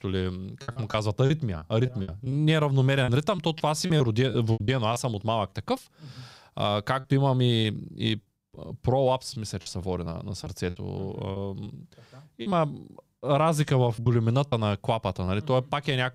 как да. му казват, аритмия, ритмия. Да. неравномерен ритъм, то това си ми е вродено, аз съм от малък такъв, mm-hmm. а, както имам и пролапс, ми мисля, че са води на, на сърцето, okay. а, има разлика в големината на клапата, нали, mm-hmm. то е пак е